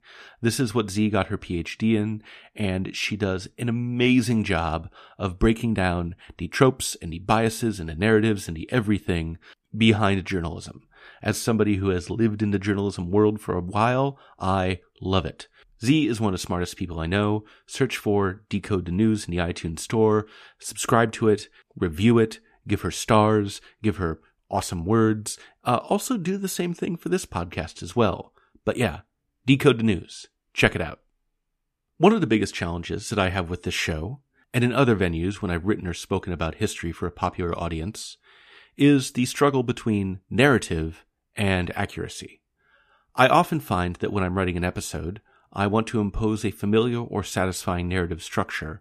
This is what Z got her PhD in, and she does an amazing job of breaking down the tropes and the biases and the narratives and the everything behind journalism. As somebody who has lived in the journalism world for a while, I love it. Z is one of the smartest people I know. Search for Decode the News in the iTunes Store, subscribe to it, review it, give her stars, give her awesome words uh, also do the same thing for this podcast as well but yeah decode the news check it out one of the biggest challenges that i have with this show and in other venues when i've written or spoken about history for a popular audience is the struggle between narrative and accuracy i often find that when i'm writing an episode i want to impose a familiar or satisfying narrative structure